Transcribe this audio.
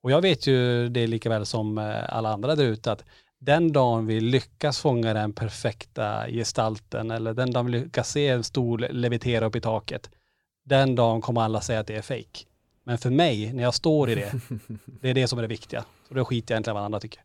Och jag vet ju det är lika väl som alla andra där ute, att den dagen vi lyckas fånga den perfekta gestalten eller den dagen vi lyckas se en stor levitera upp i taket, den dagen kommer alla säga att det är fake. Men för mig, när jag står i det, det är det som är det viktiga. Och det skiter jag inte i vad andra tycker.